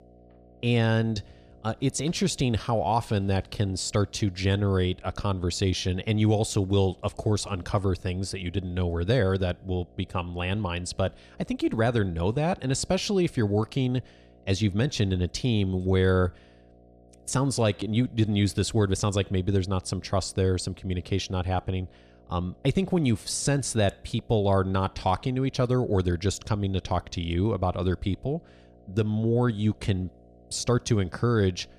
and uh, it's interesting how often that can start to generate a conversation. And you also will, of course, uncover things that you didn't know were there that will become landmines. But I think you'd rather know that. And especially if you're working, as you've mentioned, in a team where it sounds like, and you didn't use this word, but it sounds like maybe there's not some trust there, some communication not happening. Um, I think when you sense that people are not talking to each other or they're just coming to talk to you about other people, the more you can. Start to encourage